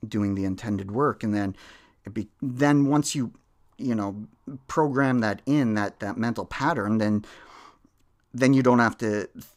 doing the intended work and then it be, then once you you know program that in that that mental pattern then then you don't have to